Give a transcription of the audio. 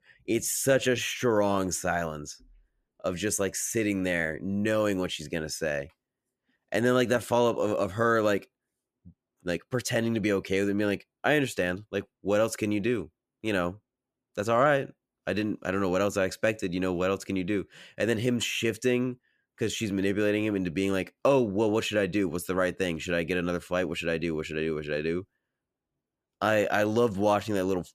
it's such a strong silence of just like sitting there knowing what she's going to say and then like that follow up of, of her like like pretending to be okay with me like i understand like what else can you do you know that's all right i didn't i don't know what else i expected you know what else can you do and then him shifting cuz she's manipulating him into being like oh well what should i do what's the right thing should i get another flight what should i do what should i do what should i do I I love watching that little